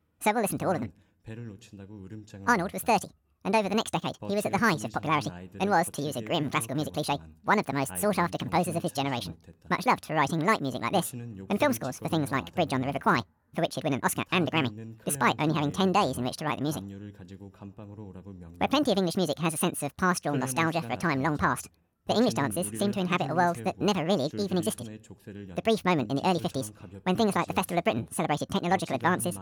so we'll listen to all of them. Arnold was 30, and over the next decade, he was at the height of popularity and was, to use a grim classical music cliche, one of the most sought after composers of his generation. Much loved for writing light music like this, and film scores for things like Bridge on the River Quai, for which he'd win an Oscar and a Grammy, despite only having ten days in which to write the music. Where plenty of English music has a sense of pastoral nostalgia for a time long past, the English dances seem to inhabit a world that never really even existed. The brief moment in the early 50s when things like the Festival of Britain celebrated technological advances